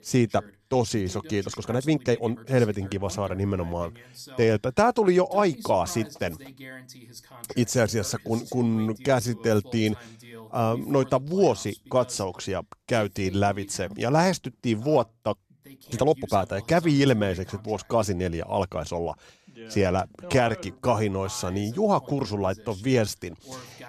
siitä tosi iso kiitos, koska näitä vinkkejä on helvetin kiva saada nimenomaan teiltä. Tämä tuli jo aikaa sitten. Itse asiassa, kun, kun käsiteltiin noita vuosikatsauksia käytiin lävitse ja lähestyttiin vuotta sitä loppupäätä ja kävi ilmeiseksi, että vuosi 84 alkaisi olla siellä kärkikahinoissa, niin Juha Kursu laittoi viestin,